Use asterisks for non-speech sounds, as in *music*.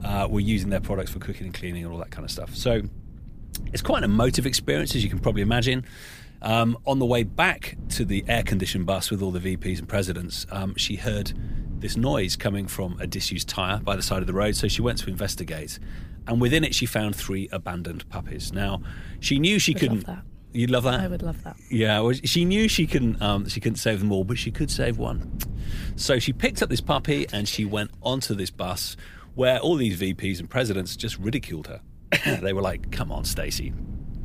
uh, were using their products for cooking and cleaning and all that kind of stuff so it's quite an emotive experience as you can probably imagine um, on the way back to the air-conditioned bus with all the vps and presidents um, she heard this noise coming from a disused tyre by the side of the road so she went to investigate and within it, she found three abandoned puppies. Now, she knew she I couldn't. You'd love that. I would love that. Yeah, well, she knew she couldn't, um She couldn't save them all, but she could save one. So she picked up this puppy That's and true. she went onto this bus where all these VPs and presidents just ridiculed her. *laughs* they were like, "Come on, Stacey,